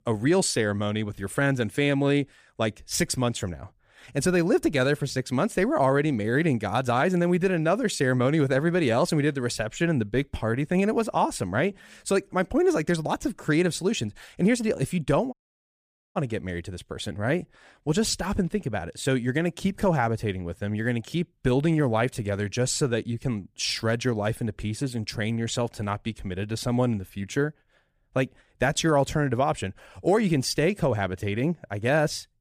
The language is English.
a real ceremony with your friends and family like 6 months from now." And so they lived together for six months. They were already married in God's eyes. And then we did another ceremony with everybody else and we did the reception and the big party thing. And it was awesome, right? So, like, my point is, like, there's lots of creative solutions. And here's the deal if you don't want to get married to this person, right? Well, just stop and think about it. So, you're going to keep cohabitating with them, you're going to keep building your life together just so that you can shred your life into pieces and train yourself to not be committed to someone in the future. Like, that's your alternative option. Or you can stay cohabitating, I guess,